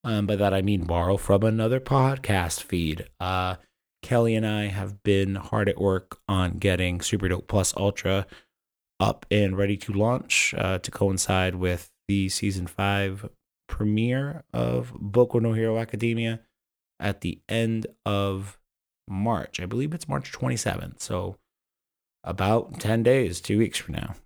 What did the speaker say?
um, by that i mean borrow from another podcast feed uh, kelly and i have been hard at work on getting super dope plus ultra up and ready to launch uh, to coincide with the season five premiere of Boku no Hero Academia at the end of March. I believe it's March 27th, so about ten days, two weeks from now.